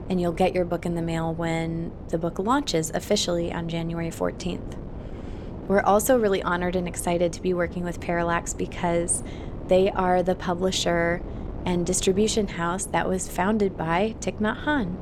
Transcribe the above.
and you'll get your book in the mail when the book launches officially on January 14th. We're also really honored and excited to be working with Parallax because they are the publisher and distribution house that was founded by Thich Nhat Han.